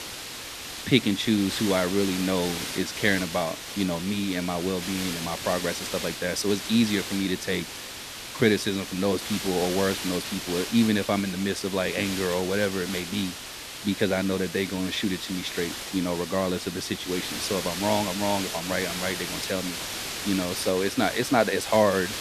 pick and choose who I really know is caring about, you know, me and my well-being and my progress and stuff like that. So it's easier for me to take criticism from those people or words from those people even if I'm in the midst of like anger or whatever it may be because I know that they're going to shoot it to me straight, you know, regardless of the situation. So if I'm wrong, I'm wrong. If I'm right, I'm right. They're going to tell me, you know. So it's not it's not as hard,